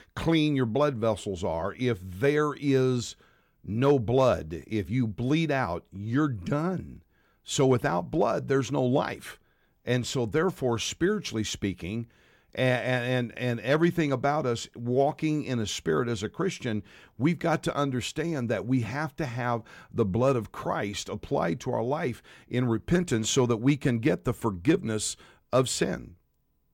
clean your blood vessels are. If there is no blood if you bleed out you're done so without blood there's no life and so therefore spiritually speaking and, and, and everything about us walking in a spirit as a christian we've got to understand that we have to have the blood of christ applied to our life in repentance so that we can get the forgiveness of sin